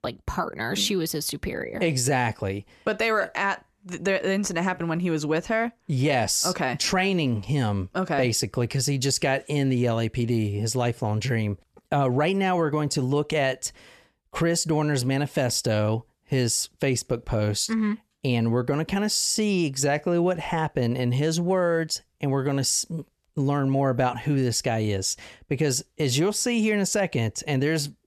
like partners she was his superior exactly but they were at the, the incident happened when he was with her yes okay training him okay basically because he just got in the lapd his lifelong dream uh, right now we're going to look at chris dorner's manifesto his facebook post mm-hmm. And we're going to kind of see exactly what happened in his words, and we're going to learn more about who this guy is. Because as you'll see here in a second, and there's